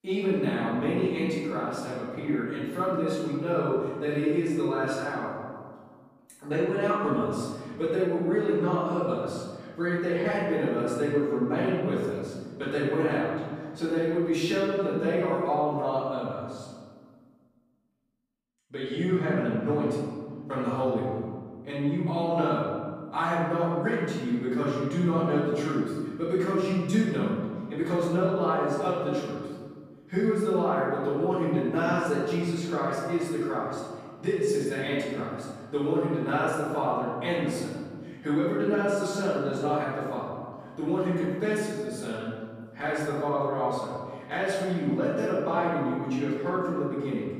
even now many Antichrists have appeared, and from this we know that it is the last hour. They went out from us, but they were really not of us. For if they had been of us, they would have remained with us, but they went out, so that it would be shown that they are all not of us. But you have an anointing from the Holy One, and you all know I have not written to you because you do not know the truth, but because you do know it, and because no lie is of the truth. Who is the liar but the one who denies that Jesus Christ is the Christ? This is the Antichrist, the one who denies the Father and the Son. Whoever denies the Son does not have the Father. The one who confesses the Son has the Father also. As for you, let that abide in you which you have heard from the beginning.